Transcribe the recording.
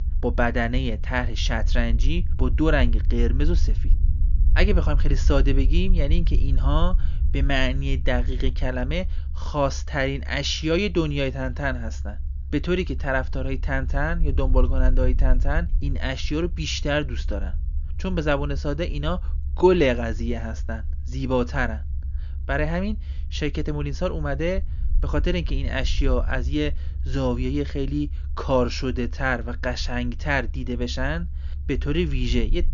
با بدنه طرح شطرنجی با دو رنگ قرمز و سفید اگه بخوایم خیلی ساده بگیم یعنی اینکه اینها به معنی دقیق کلمه خاصترین اشیای دنیای تنتن هستند هستن به طوری که طرفدارهای تن یا دنبال کنندهای تن این اشیا رو بیشتر دوست دارن چون به زبان ساده اینا گل قضیه هستن زیباترن برای همین شرکت مولینسار اومده به خاطر اینکه این, این اشیا از یه زاویه خیلی کار شده تر و قشنگ تر دیده بشن به طور ویژه یه